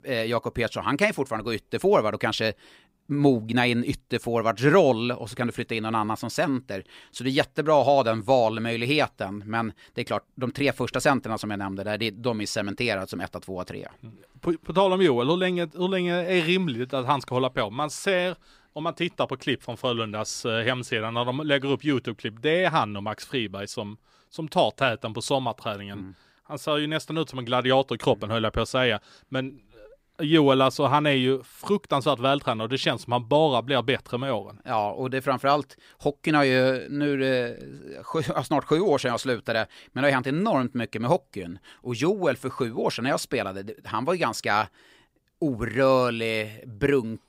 Jacob Pettersson. Han kan ju fortfarande gå ytterforward och kanske mogna in en roll och så kan du flytta in någon annan som center. Så det är jättebra att ha den valmöjligheten. Men det är klart, de tre första centerna som jag nämnde, det är, de är cementerade som etta, av 3. På tal om Joel, hur länge, hur länge är rimligt att han ska hålla på? Man ser om man tittar på klipp från Frölundas hemsida när de lägger upp Youtube-klipp. Det är han och Max Friberg som, som tar täten på sommarträningen. Mm. Han ser ju nästan ut som en gladiator kroppen, mm. höll jag på att säga. Men Joel alltså, han är ju fruktansvärt vältränad och det känns som han bara blir bättre med åren. Ja, och det är framförallt, hockeyn har ju, nu sju, snart sju år sedan jag slutade, men det har hänt enormt mycket med hockeyn. Och Joel för sju år sedan när jag spelade, han var ju ganska, orörlig,